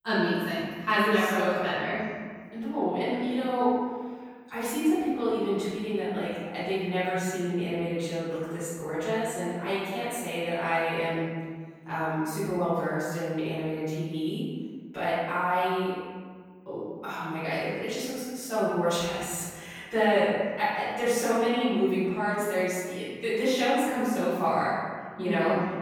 amazing. Has it ever so looked good. better? No. And, you know, I've seen some people even tweeting that, like, they've never seen an animated show look this gorgeous. And I can't say that I am um, super well versed in animated TV, but I. Oh, oh my god it, it just looks so gorgeous the uh, there's so many moving parts there's th- this show has come so far you mm-hmm. know